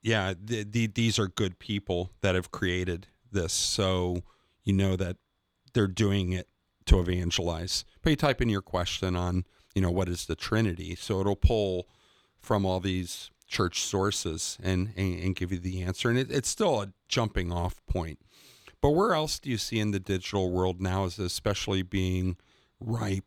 yeah, the, the, these are good people that have created this, so you know that they're doing it to evangelize but you type in your question on you know what is the trinity so it'll pull from all these church sources and and, and give you the answer and it, it's still a jumping off point but where else do you see in the digital world now is especially being